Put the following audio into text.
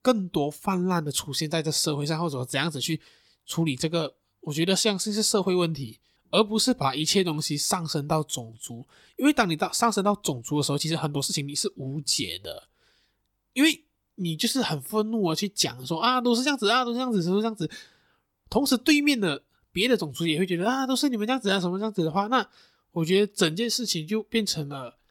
更多泛滥的出现在这社会上，或者怎样子去处理这个。我觉得像是些社会问题。而不是把一切东西上升到种族，因为当你到上升到种族的时候，其实很多事情你是无解的，因为你就是很愤怒啊，去讲说啊，都是这样子啊，都是这样子，什么都这样子。同时，对面的别的种族也会觉得啊，都是你们这样子啊，什么这样子的话，那我觉得整件事情就变成